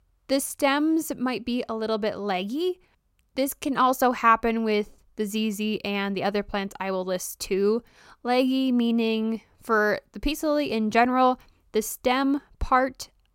the stems might be a little bit leggy this can also happen with the zz and the other plants i will list too leggy meaning for the peace lily in general the stem part